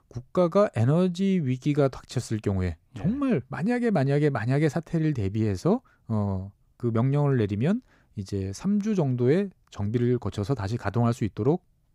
국가가 에너지 위기가 닥쳤을 경우에 정말 예. 만약에 만약에 만약에 사태를 대비해서 어그 명령을 내리면. 이제 삼주 정도의 정비를 거쳐서 다시 가동할 수 있도록